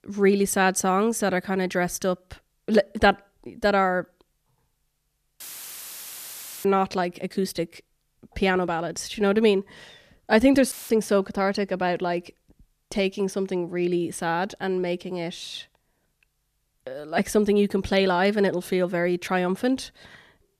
really sad songs that are kind of dressed up that that are are not like acoustic piano ballads do you know what i mean i think there's something so cathartic about like taking something really sad and making it uh, like something you can play live and it'll feel very triumphant